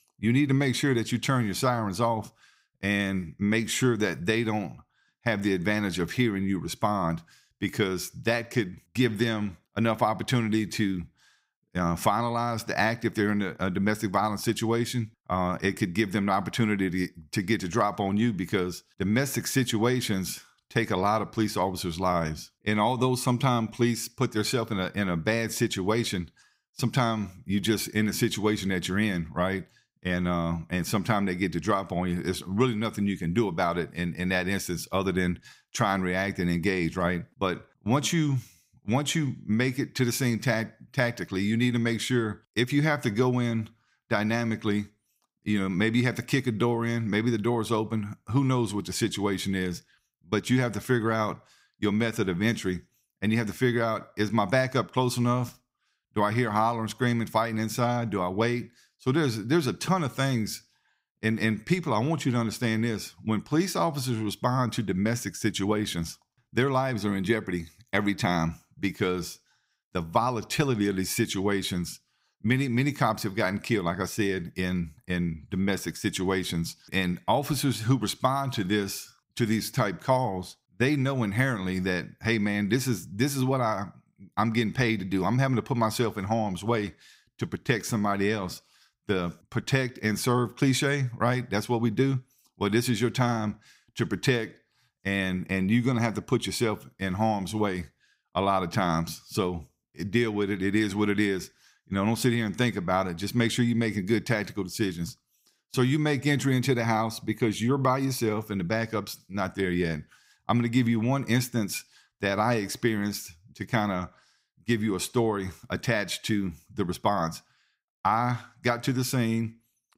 you need to make sure that you turn your sirens off and make sure that they don't have the advantage of hearing you respond because that could give them enough opportunity to uh, finalize the act if they're in a domestic violence situation. Uh, it could give them the opportunity to, to get to drop on you because domestic situations. Take a lot of police officers' lives, and although sometimes police put themselves in a, in a bad situation, sometimes you just in the situation that you're in, right? And uh, and sometimes they get to the drop on you. There's really nothing you can do about it in, in that instance, other than try and react and engage, right? But once you once you make it to the scene tac- tactically, you need to make sure if you have to go in dynamically, you know, maybe you have to kick a door in. Maybe the door is open. Who knows what the situation is but you have to figure out your method of entry and you have to figure out is my backup close enough do i hear hollering screaming fighting inside do i wait so there's there's a ton of things and and people i want you to understand this when police officers respond to domestic situations their lives are in jeopardy every time because the volatility of these situations many many cops have gotten killed like i said in in domestic situations and officers who respond to this to these type calls, they know inherently that, hey man, this is this is what I, I'm getting paid to do. I'm having to put myself in harm's way to protect somebody else. The protect and serve cliche, right? That's what we do. Well, this is your time to protect, and and you're gonna have to put yourself in harm's way a lot of times. So deal with it. It is what it is. You know, don't sit here and think about it. Just make sure you're making good tactical decisions. So, you make entry into the house because you're by yourself and the backup's not there yet. I'm going to give you one instance that I experienced to kind of give you a story attached to the response. I got to the scene.